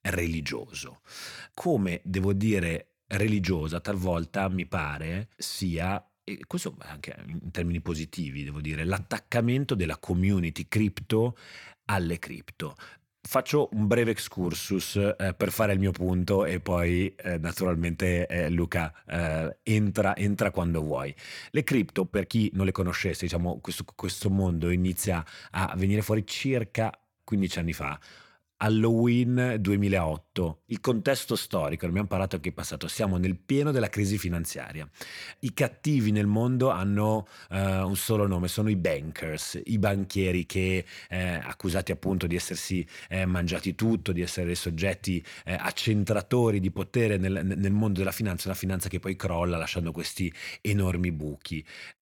religioso come devo dire religiosa talvolta mi pare sia e questo anche in termini positivi devo dire l'attaccamento della community cripto alle cripto Faccio un breve excursus eh, per fare il mio punto e poi eh, naturalmente eh, Luca eh, entra, entra quando vuoi. Le cripto, per chi non le conoscesse, diciamo, questo, questo mondo inizia a venire fuori circa 15 anni fa. Halloween 2008, il contesto storico, ne abbiamo parlato anche in passato, siamo nel pieno della crisi finanziaria. I cattivi nel mondo hanno uh, un solo nome: sono i bankers, i banchieri che eh, accusati appunto di essersi eh, mangiati tutto, di essere soggetti eh, accentratori di potere nel, nel mondo della finanza, una finanza che poi crolla lasciando questi enormi buchi.